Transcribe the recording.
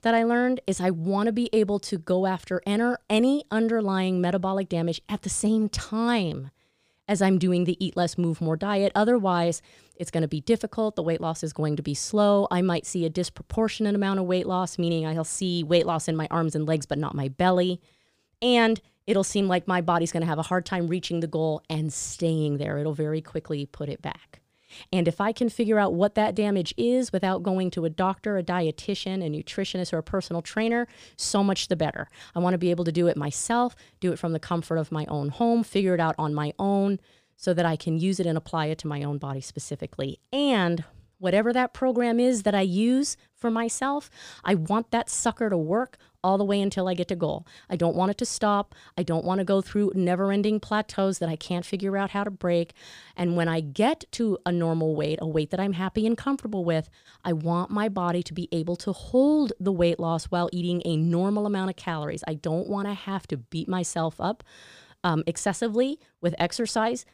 that I learned is I wanna be able to go after enter any underlying metabolic damage at the same time. As I'm doing the eat less, move more diet. Otherwise, it's gonna be difficult. The weight loss is going to be slow. I might see a disproportionate amount of weight loss, meaning I'll see weight loss in my arms and legs, but not my belly. And it'll seem like my body's gonna have a hard time reaching the goal and staying there. It'll very quickly put it back and if i can figure out what that damage is without going to a doctor a dietitian a nutritionist or a personal trainer so much the better i want to be able to do it myself do it from the comfort of my own home figure it out on my own so that i can use it and apply it to my own body specifically and Whatever that program is that I use for myself, I want that sucker to work all the way until I get to goal. I don't want it to stop. I don't want to go through never ending plateaus that I can't figure out how to break. And when I get to a normal weight, a weight that I'm happy and comfortable with, I want my body to be able to hold the weight loss while eating a normal amount of calories. I don't want to have to beat myself up. Um, excessively with exercise